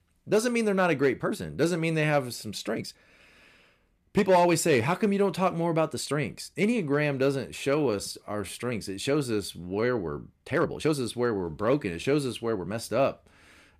Doesn't mean they're not a great person. Doesn't mean they have some strengths. People always say, "How come you don't talk more about the strengths?" Enneagram doesn't show us our strengths. It shows us where we're terrible. It shows us where we're broken. It shows us where we're messed up.